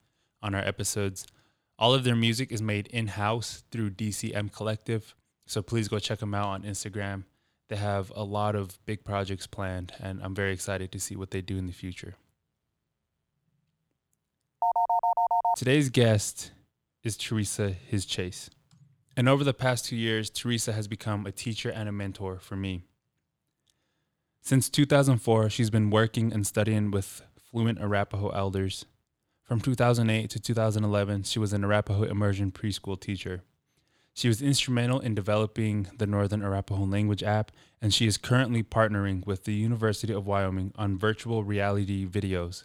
on our episodes. All of their music is made in-house through DCM Collective. So please go check them out on Instagram. They have a lot of big projects planned and I'm very excited to see what they do in the future. Today's guest is Teresa Hischase. And over the past two years, Teresa has become a teacher and a mentor for me. Since 2004, she's been working and studying with fluent Arapaho elders. From 2008 to 2011, she was an Arapaho immersion preschool teacher. She was instrumental in developing the Northern Arapaho language app, and she is currently partnering with the University of Wyoming on virtual reality videos